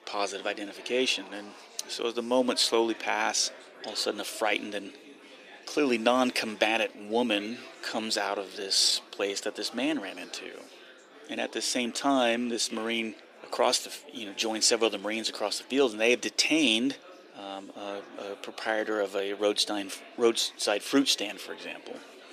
positive identification. and so as the moments slowly pass, all of a sudden a frightened and clearly non-combatant woman comes out of this place that this man ran into. and at the same time, this marine across the, you know, joined several of the marines across the field, and they have detained um, a, a proprietor of a roadside, roadside fruit stand, for example.